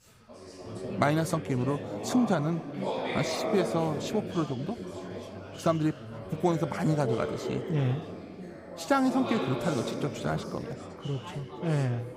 마이너스 게임으로 승자는 한 10에서 15% 정도. 그 사람들이 복권에서 많이 가져가듯이. 네. 시장의 성격이 그렇다는 거 직접 투자하실 겁니다. 그렇죠. 예. 네.